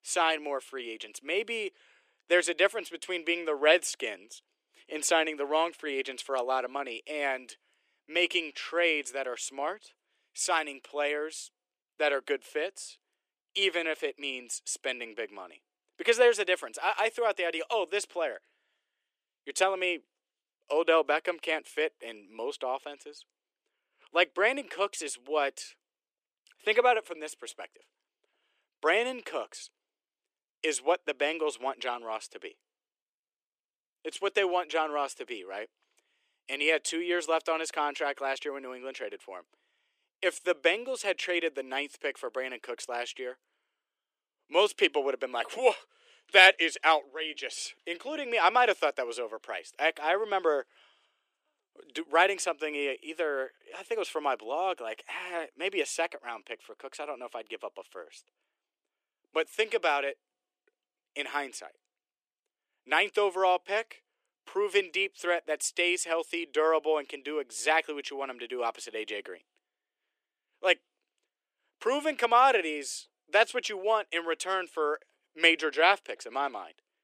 sign more free agents. Maybe there's a difference between being the Redskins and signing the wrong free agents for a lot of money and making trades that are smart, signing players that are good fits, even if it means spending big money. Because there's a difference. I, I threw out the idea oh, this player. You're telling me Odell Beckham can't fit in most offenses? Like, Brandon Cooks is what. Think about it from this perspective Brandon Cooks is what the Bengals want John Ross to be. It's what they want John Ross to be, right? And he had two years left on his contract last year when New England traded for him. If the Bengals had traded the ninth pick for Brandon Cooks last year, most people would have been like, whoa. That is outrageous. Including me, I might have thought that was overpriced. I, I remember d- writing something either, I think it was for my blog, like eh, maybe a second round pick for Cooks. I don't know if I'd give up a first. But think about it in hindsight ninth overall pick, proven deep threat that stays healthy, durable, and can do exactly what you want him to do opposite AJ Green. Like proven commodities, that's what you want in return for. Major draft picks, in my mind,